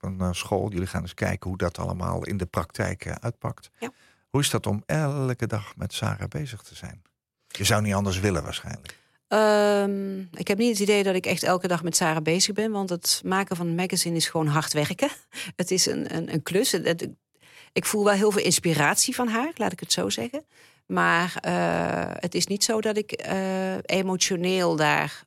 een uh, school. Jullie gaan eens kijken hoe dat allemaal in de praktijk uh, uitpakt. Ja. Hoe is dat om elke dag met Sarah bezig te zijn? Je zou niet anders willen, waarschijnlijk. Um, ik heb niet het idee dat ik echt elke dag met Sarah bezig ben. Want het maken van een magazine is gewoon hard werken. Het is een, een, een klus. Het, het, ik voel wel heel veel inspiratie van haar, laat ik het zo zeggen. Maar uh, het is niet zo dat ik uh, emotioneel daar